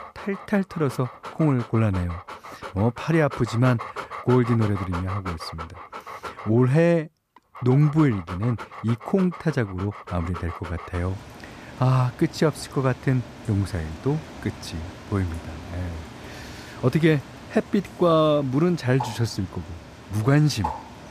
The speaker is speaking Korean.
탈탈 털어서 콩을 골라내요. 뭐 팔이 아프지만 골디 노래 들으며 하고 있습니다. 올해 농부 일기는 이콩 타작으로 마무리 될것 같아요. 아 끝이 없을 것 같은 농사일도 끝이 보입니다. 예. 어떻게 햇빛과 물은 잘 주셨을 거고 무관심.